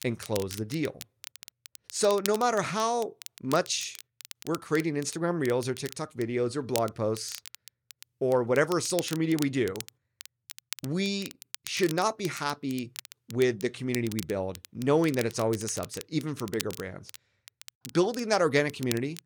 and close the deal. So no matter how much we're creating Instagram reels or TikTok videos or blog posts or whatever social media we do, we should not be happy with the community we build, knowing that it's always a subset, even for bigger brands. Building that organic community